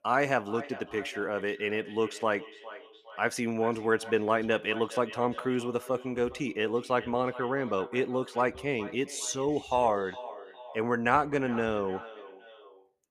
I have looked at the picture of it and it looks like. I've seen ones where it's been lightened up. It looks like Tom Cruise with a fucking goatee. It looks like Monica Rambo. It looks like Kang. It's so hard, and we're not gonna know